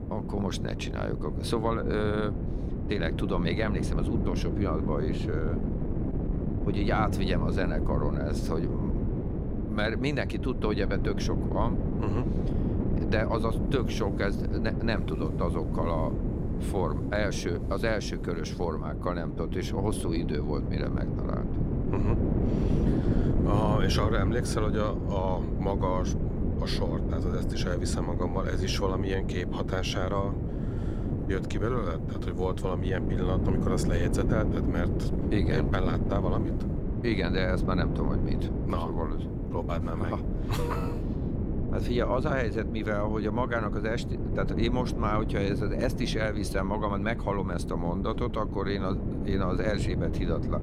akkor most ne csináljuk. Szóval ö, tényleg tudom, még emlékszem az utolsó pillanatban is, ö, hogy így átvigyem a zenekaron ezt, hogy, mert mindenki tudta, hogy ebbe tök sok van, uh-huh. de az a tök sok, ez ne, nem tudott azokkal a form, első, az első körös formákkal, nem tudott, és a hosszú idő volt, mire megtaláltuk. Uh-huh. Ah, és arra emlékszel, hogy a, a magas a sor. Tehát az ezt is elviszem magammal. Ez is valamilyen kép hatására jött ki belőle? Tehát, hogy volt valamilyen pillanat, amikor azt lejegyzetelted, mert Igen. éppen láttál valamit. Igen, de ezt már nem tudom, hogy mit Na, szóval... próbáld már meg. Ha. Hát figyelj, az a helyzet, mivel, hogy a magának az esti, tehát én most már, hogyha ez, ezt is elviszem magam, meghalom ezt a mondatot, akkor én az, én az elsébet hidat